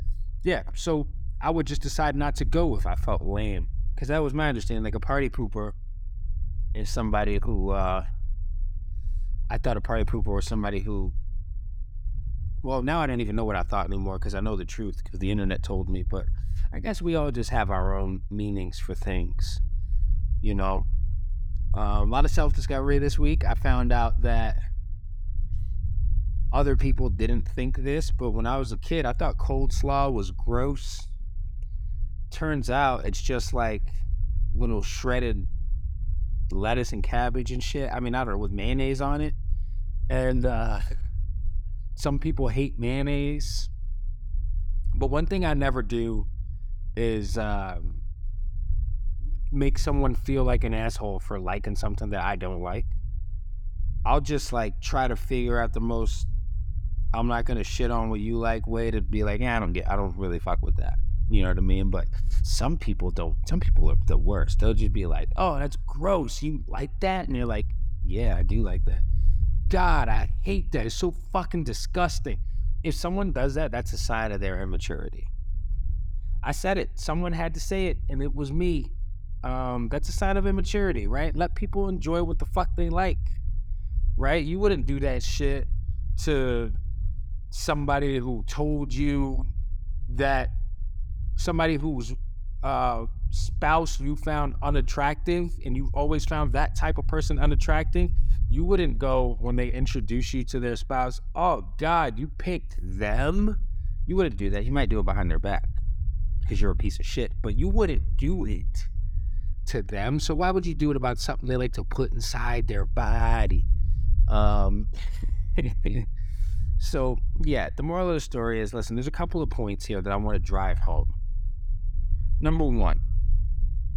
yeah so i would just decide not to go if i felt lame because that was my understanding like a party pooper is somebody who uh i thought a party pooper was somebody who well now i don't even know what i thought anymore because i know the truth because the internet told me but i guess we all just have our own meanings for things you know uh, a lot of self-discovery this week i found out that other people didn't think this but when i was a kid i thought cold slaw was gross turns out it's just like little shredded lettuce and cabbage and shit i mean i don't know with mayonnaise on it and uh some people hate mayonnaise but one thing i never do is uh, make someone feel like an asshole for liking something that I don't like. I'll just like try to figure out the most I'm not gonna shit on what you like way to be like, yeah, I don't get, I don't really fuck with that. You know what I mean? But some people don't, some people are the worst. They'll just be like, oh, that's gross. You like that? And you're like, yeah, I do like that. God, I hate that. It's so fucking disgusting. If someone does that, that's a sign of their immaturity. I said it. Someone had to say it and it was me. Um, that's a sign of immaturity, right? Let people enjoy what the fuck they like, right? You wouldn't do that shit to somebody who told you that somebody whose uh, spouse you found unattractive and you've always found that type of person unattractive. You wouldn't go when they introduce you to their spouse, oh, God, you picked them. You wouldn't do that. You might do it behind their back. Because you're a piece of shit, but you wouldn't do it to them. So why would you do it about something they like to put inside their body? Um so yeah, the moral of the story is listen, there's a couple of points here that I want to drive home. Number one,